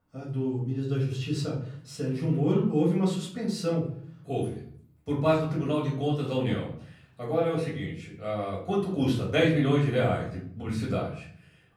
do ministro da Justiça, Sérgio Moro, houve uma suspensão. Houve. Por parte do Tribunal de Contas da União. Agora é o seguinte: uh, quanto custa 10 milhões de reais de publicidade?